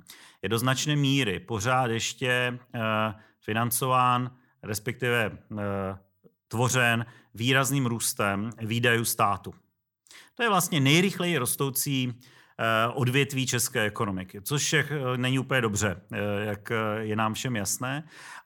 je do značné míry pořád ještě financován, respektive tvořen výrazným růstem výdajů státu. To je vlastně nejrychleji rostoucí odvětví české ekonomiky, což je, není úplně dobře, jak je nám všem jasné.